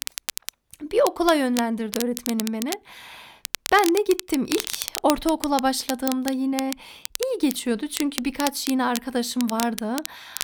bir okula yönlendirdi öğretmenim beni. Ben de gittim. İlk ortaokula başladığımda yine iyi geçiyordu. Çünkü birkaç yine arkadaşım vardı.